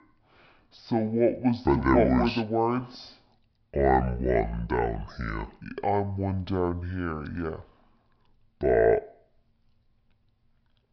So, what was the? There what was, were the words? I'm one down here. I'm one down here. Yeah. But